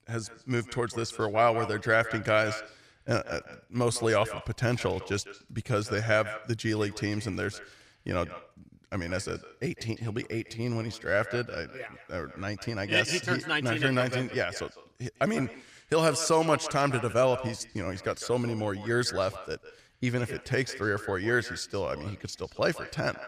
has moved towards this for a while where they're drafting guys uh, mostly off of potential just because they have the g league teams and there's you know i mean as a 18 he'll be 18 when he's drafted I, yeah or 19 i and guess he turns he, 19, 19, 19 yeah so he, i mean he'll have so much time to develop he's you know he's got so many more years left that even if it, it takes three or four years he's still i mean he could still play for 10